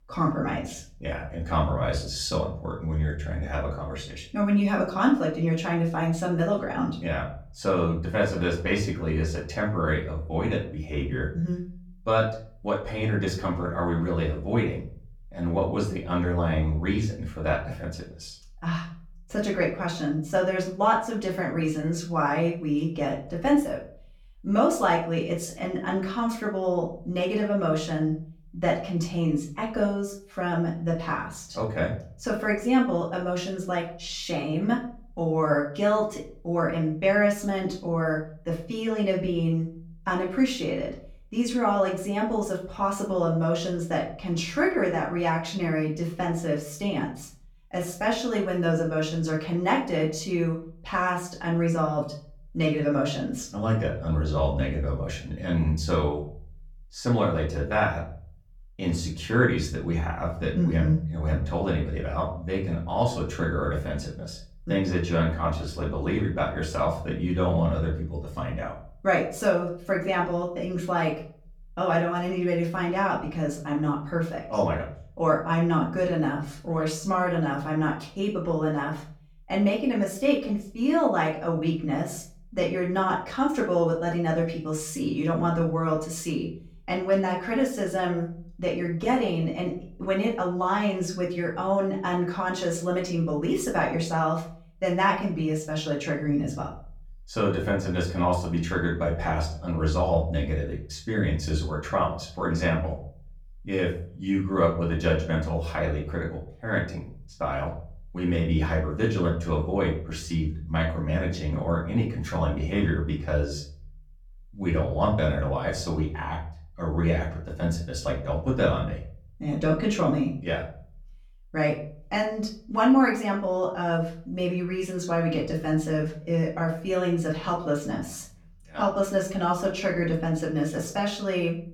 compromise. Yeah. And compromise is so important when you're trying to have a conversation or when you have a conflict and you're trying to find some middle ground. Yeah. So defensiveness basically is a temporary avoidant behavior. Mm-hmm. But what pain or discomfort are we really avoiding? And what was the underlying reason for that defensiveness? Ah. Such a great question. So there's lots of different reasons why we get defensive. Most likely it's an uncomfortable negative emotion that contains echoes from the past. Okay. So for example, emotions like shame or guilt or embarrassment or the feeling of being unappreciated. These are all examples of possible emotions that can trigger that reactionary defensive stance. Especially when those emotions are connected to past unresolved negative emotions. I like that unresolved negative emotion. And so, similarly to that, insecurities that we have that mm-hmm. we, haven't, you know, we haven't told anybody about, they can also trigger our defensiveness. Mm-hmm. Things that you unconsciously believe about yourself that you don't want other people to find out. Right. So, for example, things like, "Oh, I don't want anybody to find out because I'm not perfect." Oh my gosh or I'm not good enough or smart enough I'm not capable enough and making a mistake can feel like a weakness that you're not comfortable with letting other people see you don't want the world to see and when that criticism that you're getting and when it aligns with your own unconscious limiting beliefs about yourself then that can be especially triggering as well so defensiveness can also be triggered by past unresolved negative experiences or traumas for example if you grew up with a judgmental, highly critical parenting style. We may be hyper vigilant to avoid perceived micromanaging or any controlling behavior because we don't want that in our life. So we act or react with defensiveness, like, don't put that on me. Yeah, don't control me. Yeah. Right. And one more example of maybe reasons why we get defensive are feelings of helplessness. Helplessness can also trigger defensiveness especially